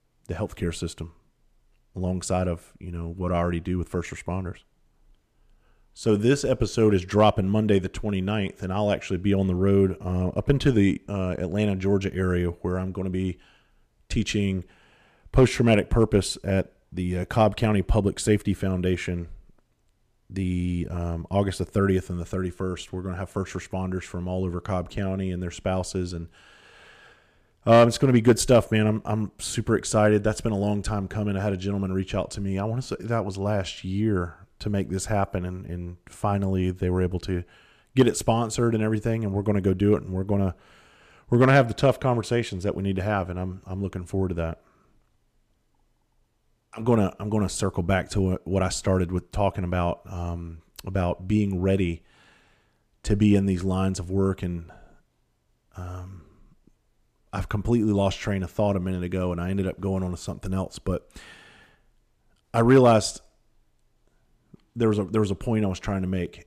the healthcare system alongside of you know what i already do with first responders so this episode is dropping monday the 29th and i'll actually be on the road uh, up into the uh, atlanta georgia area where i'm going to be teaching post-traumatic purpose at the uh, cobb county public safety foundation the um, august the 30th and the 31st we're going to have first responders from all over cobb county and their spouses and um, it's going to be good stuff, man. I'm, I'm super excited. That's been a long time coming. I had a gentleman reach out to me. I want to say that was last year to make this happen. And, and finally they were able to get it sponsored and everything. And we're going to go do it and we're going to, we're going to have the tough conversations that we need to have. And I'm, I'm looking forward to that. I'm going to, I'm going to circle back to what, what I started with talking about, um, about being ready to be in these lines of work and, um, I've completely lost train of thought a minute ago, and I ended up going on to something else. But I realized there was a there was a point I was trying to make.